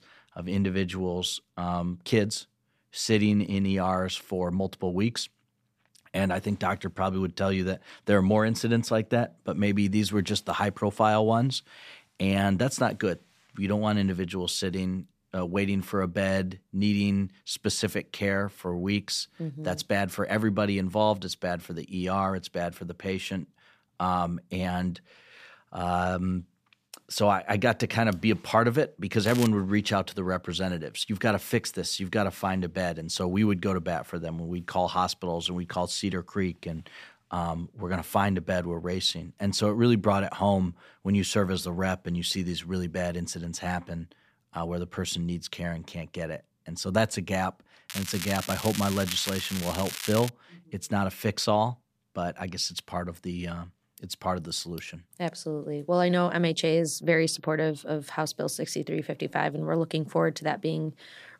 of individuals, um, kids, sitting in ERs for multiple weeks and i think dr probably would tell you that there are more incidents like that but maybe these were just the high profile ones and that's not good you don't want individuals sitting uh, waiting for a bed needing specific care for weeks mm-hmm. that's bad for everybody involved it's bad for the er it's bad for the patient um, and um, so, I, I got to kind of be a part of it because everyone would reach out to the representatives. You've got to fix this. You've got to find a bed. And so, we would go to bat for them when we'd call hospitals and we'd call Cedar Creek and um, we're going to find a bed. We're racing. And so, it really brought it home when you serve as the rep and you see these really bad incidents happen uh, where the person needs care and can't get it. And so, that's a gap. And it's a gap I hope my legislation will help fill. Mm-hmm. It's not a fix all, but I guess it's part of the. Uh, it's part of the solution. Absolutely. Well, I know MHA is very supportive of House Bill 6355, and we're looking forward to that being